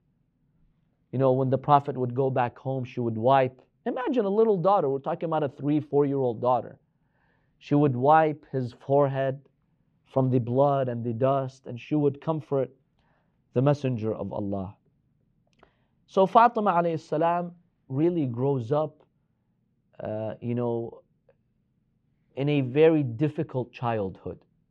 You know, when the Prophet would go back home, she would wipe. Imagine a little daughter, we're talking about a three, four year old daughter she would wipe his forehead from the blood and the dust and she would comfort the messenger of allah so fatima salam, really grows up uh, you know in a very difficult childhood